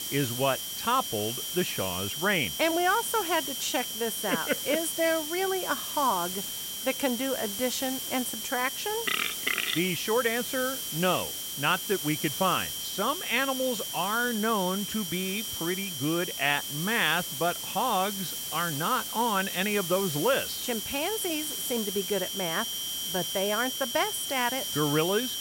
is what toppled the Shah's reign. And we also had to check this out. is there really a hog that can do addition and subtraction? The short answer no. Not that we could find. Some animals are known to be pretty good at math, but hogs are not on any of those lists. Chimpanzees seem to be good at math, but they aren't the best at it. Gorillas,